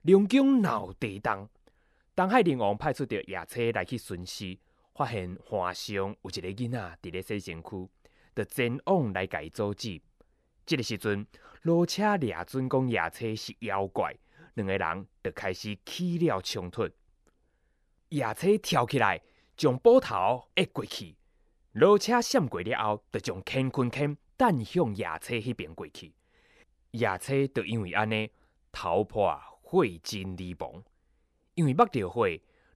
龙江闹地动。东海灵王派出着牙车来去巡视，发现华山有一个囡仔伫咧洗仙窟，得前往来改阻止。这个时阵，罗车俩尊公牙车是妖怪，两个人就开始起了冲突。牙车跳起来，从波头一过去，罗车闪过了后，就从乾坤圈弹向牙车那边过去。牙车就因为安尼，头破血尽而亡。因为擘着血